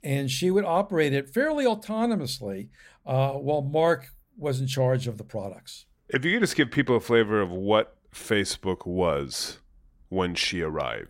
And she would operate it fairly autonomously uh, while Mark was in charge of the products. If you could just give people a flavor of what Facebook was when she